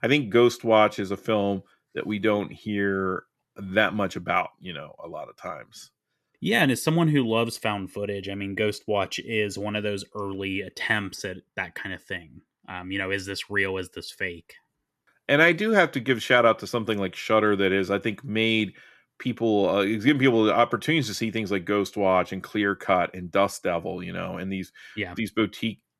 I think ghost watch is a film that we don't hear that much about you know a lot of times yeah and as someone who loves found footage i mean ghost watch is one of those early attempts at that kind of thing um you know is this real is this fake and i do have to give a shout out to something like shutter that is i think made People, uh, it's giving people the opportunities to see things like Ghost Watch and Clear Cut and Dust Devil, you know, and these, yeah, these boutique